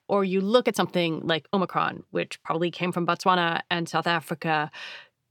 or you look at something like Omicron, which probably came from Botswana and South Africa,